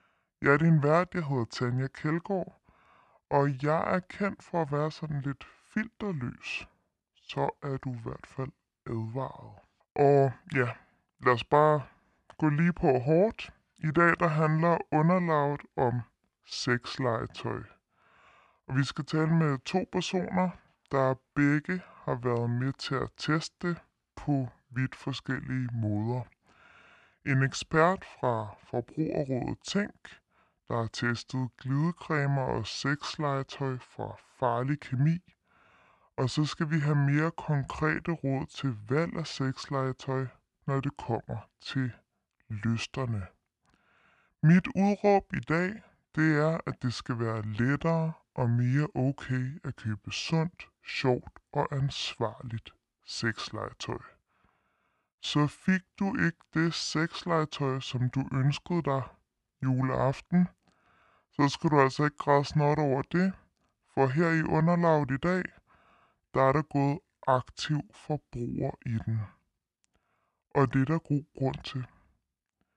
Jeg er din vært, jeg hedder Tanja Kjeldgaard, og jeg er kendt for at være sådan lidt filterløs. Så er du i hvert fald advaret. Og ja, lad os bare gå lige på hårdt. I dag der handler Underlaut om sexlegetøj vi skal tale med to personer, der begge har været med til at teste det på vidt forskellige måder. En ekspert fra Forbrugerrådet Tænk, der har testet glidecremer og sexlegetøj fra farlig kemi. Og så skal vi have mere konkrete råd til valg af sexlegetøj, når det kommer til lysterne. Mit udråb i dag, det er, at det skal være lettere og mere okay at købe sundt, sjovt og ansvarligt sexlegetøj. Så fik du ikke det sexlegetøj, som du ønskede dig juleaften, så skal du altså ikke græde snot over det. For her i underlaget i dag, der er der gået aktiv forbruger i den. Og det er der god grund til.